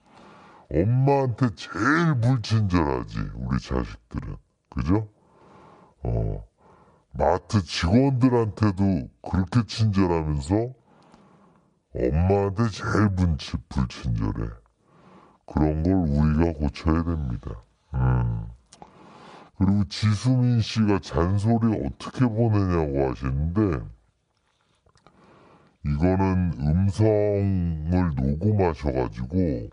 엄마한테 제일 불친절하지. 우리 자식들은. 그죠? 어. 마트 직원들한테도 그렇게 친절하면서 엄마한테 제일 불친절해. 그런 걸 우리가 고쳐야 됩니다. 음 응. 그리고 지수민 씨가 잔소리 어떻게 보내냐고 하시는데, 이거는 음성을 녹음하셔가지고,